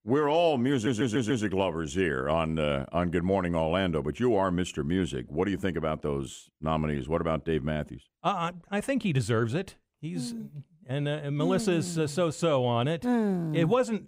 We're all music lovers here on uh, on Good Morning Orlando, but you are Mr. Music. What do you think about those nominees? What about Dave Matthews? Uh I think he deserves it. He's mm. And, uh, and Melissa's uh, so so on it. Mm. It wasn't